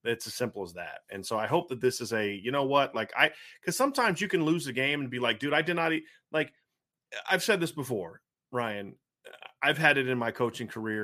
it's as simple as that and so I hope that this is a you know what like I because sometimes you can lose a game and be like dude I did not eat, like I've said this before Ryan I've had it in my coaching